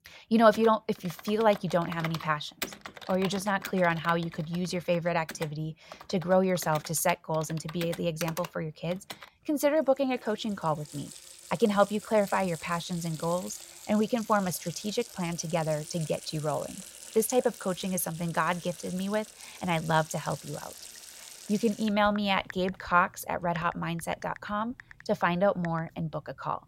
You know, if you don't if you feel like you don't have any passions, or you're just not clear on how you could use your favorite activity to grow yourself, to set goals, and to be the example for your kids, consider booking a coaching call with me. I can help you clarify your passions and goals, and we can form a strategic plan together to get you rolling. This type of coaching is something God gifted me with, and I'd love to help you out. You can email me at Gabe Cox at redhopmindset.com to find out more and book a call.